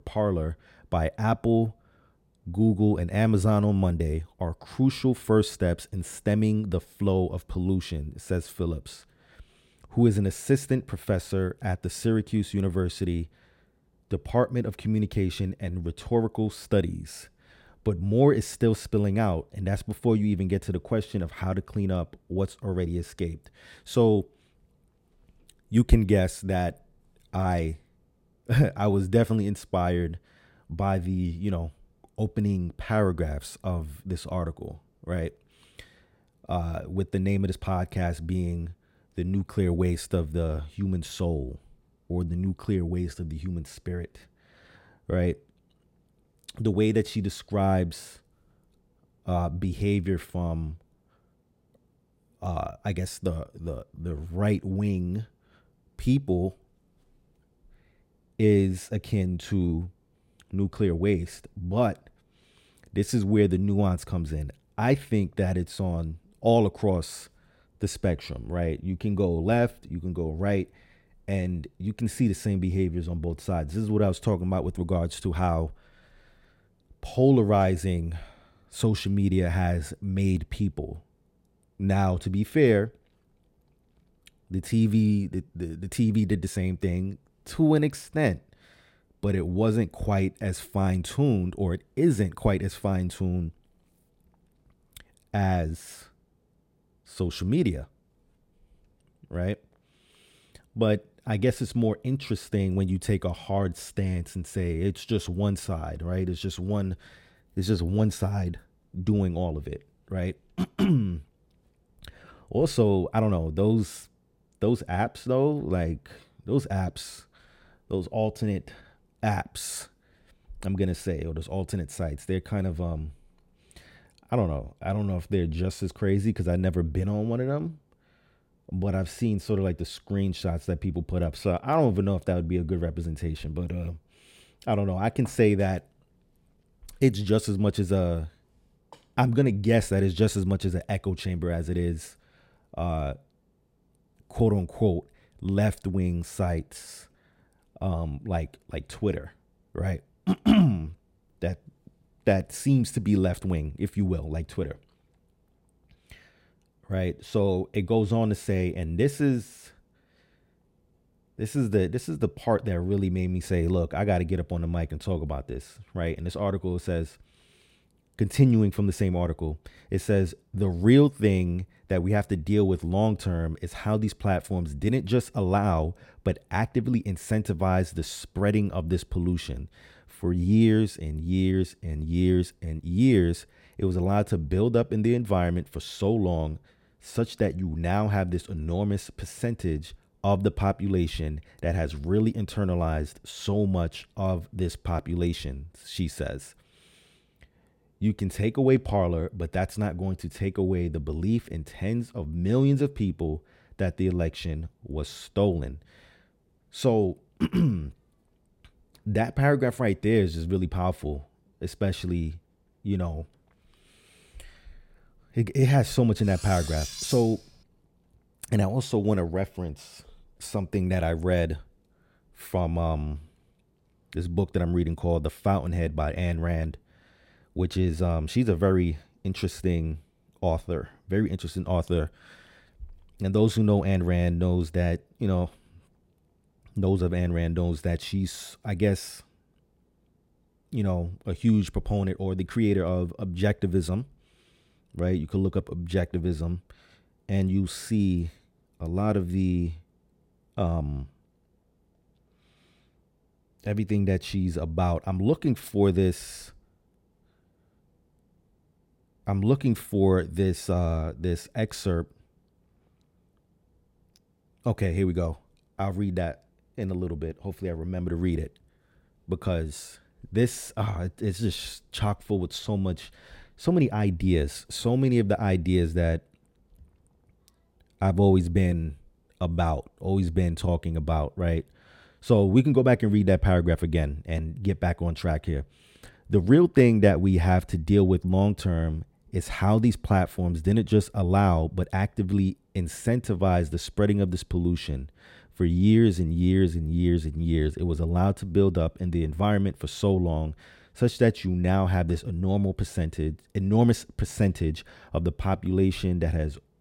Parlor by Apple, Google, and Amazon on Monday are crucial first steps in stemming the flow of pollution," says Phillips. Who is an assistant professor at the Syracuse University Department of Communication and Rhetorical Studies but more is still spilling out and that's before you even get to the question of how to clean up what's already escaped. So you can guess that I I was definitely inspired by the you know opening paragraphs of this article, right uh, with the name of this podcast being the nuclear waste of the human soul or the nuclear waste of the human spirit right the way that she describes uh behavior from uh i guess the the the right wing people is akin to nuclear waste but this is where the nuance comes in i think that it's on all across the spectrum right you can go left you can go right and you can see the same behaviors on both sides this is what i was talking about with regards to how polarizing social media has made people now to be fair the tv the, the, the tv did the same thing to an extent but it wasn't quite as fine-tuned or it isn't quite as fine-tuned as Social media, right? But I guess it's more interesting when you take a hard stance and say it's just one side, right? It's just one, it's just one side doing all of it, right? also, I don't know, those, those apps though, like those apps, those alternate apps, I'm going to say, or those alternate sites, they're kind of, um, I don't know. I don't know if they're just as crazy because I've never been on one of them, but I've seen sort of like the screenshots that people put up. So I don't even know if that would be a good representation. But uh, I don't know. I can say that it's just as much as a. I'm gonna guess that it's just as much as an echo chamber as it is, uh, quote unquote, left wing sites, um, like like Twitter, right? that that seems to be left-wing if you will like twitter right so it goes on to say and this is this is the this is the part that really made me say look i got to get up on the mic and talk about this right and this article says continuing from the same article it says the real thing that we have to deal with long-term is how these platforms didn't just allow but actively incentivize the spreading of this pollution for years and years and years and years, it was allowed to build up in the environment for so long, such that you now have this enormous percentage of the population that has really internalized so much of this population, she says. You can take away parlor, but that's not going to take away the belief in tens of millions of people that the election was stolen. So that paragraph right there is just really powerful especially you know it, it has so much in that paragraph so and i also want to reference something that i read from um, this book that i'm reading called the fountainhead by anne rand which is um, she's a very interesting author very interesting author and those who know anne rand knows that you know those of Anne Randall's that she's, I guess, you know, a huge proponent or the creator of objectivism, right? You could look up objectivism and you see a lot of the um, everything that she's about. I'm looking for this. I'm looking for this uh this excerpt. OK, here we go. I'll read that. In a little bit, hopefully, I remember to read it because this uh, it's just chock full with so much, so many ideas, so many of the ideas that I've always been about, always been talking about, right? So we can go back and read that paragraph again and get back on track here. The real thing that we have to deal with long term is how these platforms didn't just allow but actively incentivize the spreading of this pollution. For years and years and years and years, it was allowed to build up in the environment for so long, such that you now have this normal percentage, enormous percentage of the population that has